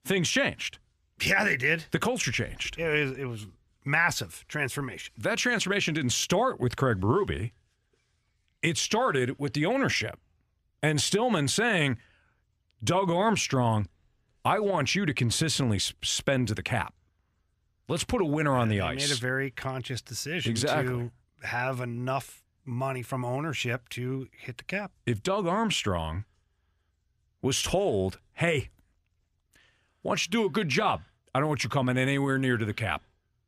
Things changed. Yeah, they did. The culture changed. Yeah, it, was, it was massive transformation. That transformation didn't start with Craig Berube. It started with the ownership. And Stillman saying, Doug Armstrong, I want you to consistently spend to the cap let's put a winner on yeah, the ice. they made a very conscious decision exactly. to have enough money from ownership to hit the cap. if doug armstrong was told, hey, why don't you do a good job? i don't want you coming anywhere near to the cap,